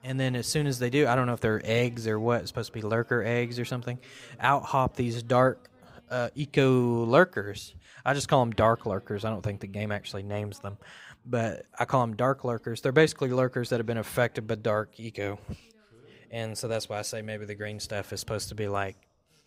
and then as soon as they do, I don't know if they're eggs or what, it's supposed to be lurker eggs or something. Out hop these Dark uh, Eco lurkers. I just call them Dark Lurkers. I don't think the game actually names them, but I call them Dark Lurkers. They're basically lurkers that have been affected by Dark Eco, and so that's why I say maybe the green stuff is supposed to be like